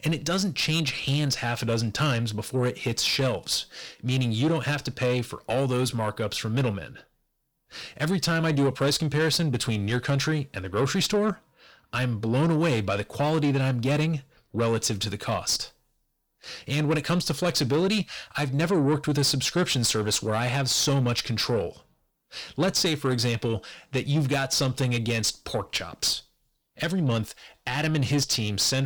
and it doesn't change hands half a dozen times before it hits shelves, meaning you don't have to pay for all those markups from middlemen. Every time I do a price comparison between Near Country and the grocery store, I'm blown away by the quality that I'm getting relative to the cost. And when it comes to flexibility, I've never worked with a subscription service where I have so much control. Let's say, for example, that you've got something against pork chops. Every month, Adam and his team send